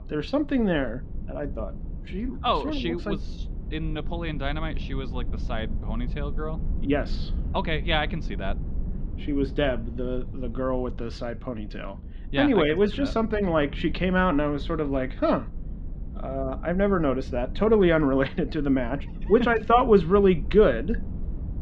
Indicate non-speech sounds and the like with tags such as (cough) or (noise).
There's something there that I thought she Oh, sort of she was like... in Napoleon Dynamite. She was like the side ponytail girl? Yes. Okay. Yeah, I can see that. She was Deb, the, the girl with the side ponytail. Yeah, anyway, it was just that. something like she came out and I was sort of like, huh, uh, I've never noticed that. Totally unrelated to the match, which (laughs) I thought was really good.